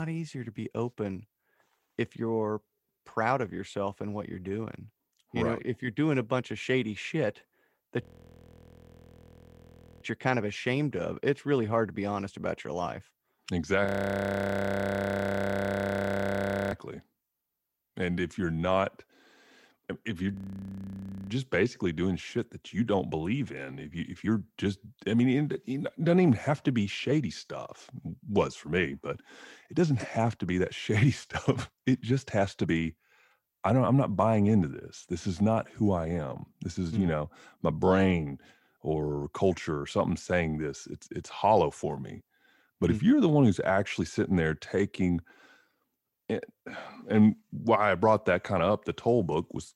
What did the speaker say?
easier to be open if you're proud of yourself and what you're doing you right. know if you're doing a bunch of shady shit that you're kind of ashamed of it's really hard to be honest about your life exactly and if you're not if you're just basically doing shit that you don't believe in if you if you're just i mean it, it doesn't even have to be shady stuff it was for me but it doesn't have to be that shady stuff it just has to be I don't, I'm not buying into this. This is not who I am. This is, mm-hmm. you know, my brain or culture or something saying this, it's, it's hollow for me. But mm-hmm. if you're the one who's actually sitting there taking it, and why I brought that kind of up, the toll book was